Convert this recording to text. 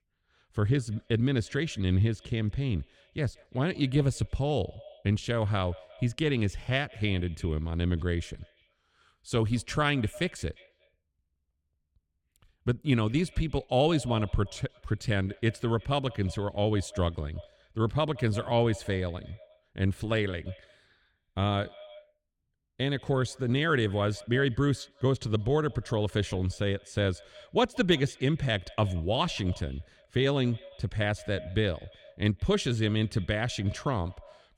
for his administration in his campaign yes why don't you give us a poll and show how he's getting his hat handed to him on immigration so he's trying to fix it but you know these people always want to pretend it's the republicans who are always struggling the republicans are always failing and flailing uh and of course the narrative was Mary Bruce goes to the border patrol official and say it says what's the biggest impact of Washington failing to pass that bill and pushes him into bashing Trump